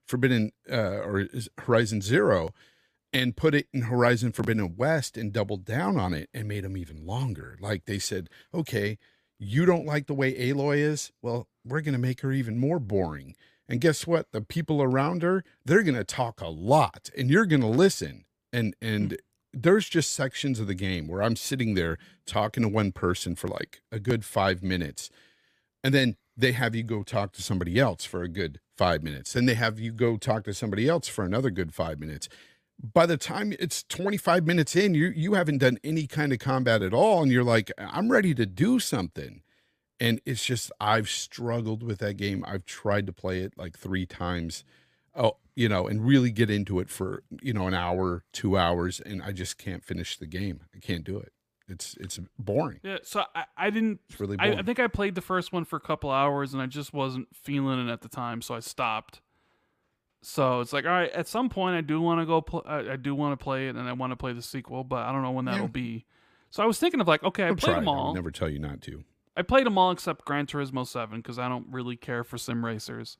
Forbidden uh, or Horizon Zero, and put it in Horizon Forbidden West and doubled down on it and made them even longer. Like they said, "Okay, you don't like the way Aloy is? Well, we're gonna make her even more boring." And guess what? The people around her they're gonna talk a lot, and you're gonna listen. And and there's just sections of the game where I'm sitting there talking to one person for like a good five minutes, and then they have you go talk to somebody else for a good 5 minutes then they have you go talk to somebody else for another good 5 minutes by the time it's 25 minutes in you you haven't done any kind of combat at all and you're like i'm ready to do something and it's just i've struggled with that game i've tried to play it like 3 times oh you know and really get into it for you know an hour 2 hours and i just can't finish the game i can't do it it's it's boring yeah so i, I didn't it's really boring. I, I think I played the first one for a couple hours and I just wasn't feeling it at the time so I stopped so it's like all right at some point I do want to go play I, I do want to play it and I want to play the sequel but I don't know when that'll yeah. be so I was thinking of like okay I'm I' played trying. them all never tell you not to I played them all except Gran Turismo seven because I don't really care for sim racers